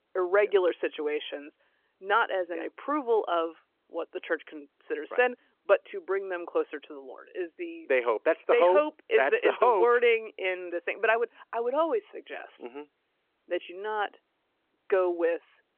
irregular yeah. situations, not as an yeah. approval of what the church considers right. sin. But to bring them closer to the Lord is the They hope. That's the they hope. hope. Is That's the, the, hope. the wording in this thing. But I would, I would always suggest mm-hmm. that you not go with